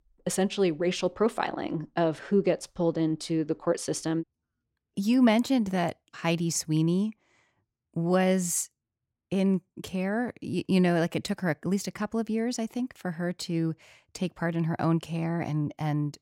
essentially racial profiling of who gets pulled into the court system. You mentioned that Heidi Sweeney was in care, you know, like it took her at least a couple of years I think for her to take part in her own care and and